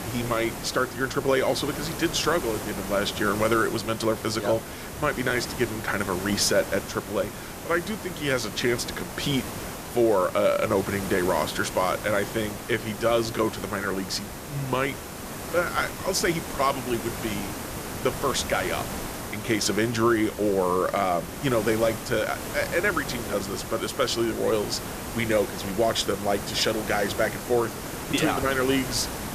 he might start the year in aaa also because he did struggle at the end of last year and whether it was mental or physical yeah. might be nice to give him kind of a reset at aaa but i do think he has a chance to compete for uh, an opening day roster spot and i think if he does go to the minor leagues he might I'll say he probably would be the first guy up in case of injury, or um, you know they like to, and every team does this, but especially the Royals. We know because we watch them like to shuttle guys back and forth between yeah. the minor leagues